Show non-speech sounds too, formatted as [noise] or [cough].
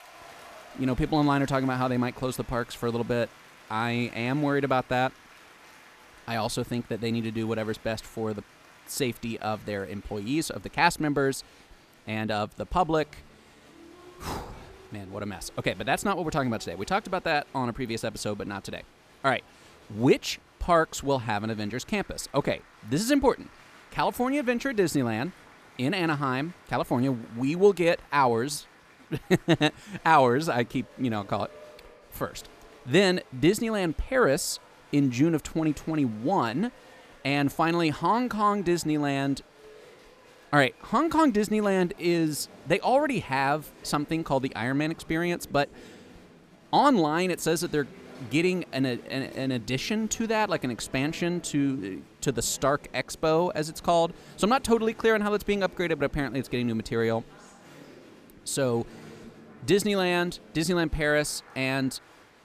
You know, people online are talking about how they might close the parks for a little bit i am worried about that i also think that they need to do whatever's best for the safety of their employees of the cast members and of the public Whew, man what a mess okay but that's not what we're talking about today we talked about that on a previous episode but not today all right which parks will have an avengers campus okay this is important california adventure disneyland in anaheim california we will get ours [laughs] ours i keep you know call it first then Disneyland Paris in June of 2021, and finally Hong Kong Disneyland. All right, Hong Kong Disneyland is—they already have something called the Iron Man Experience, but online it says that they're getting an, an an addition to that, like an expansion to to the Stark Expo as it's called. So I'm not totally clear on how that's being upgraded, but apparently it's getting new material. So Disneyland, Disneyland Paris, and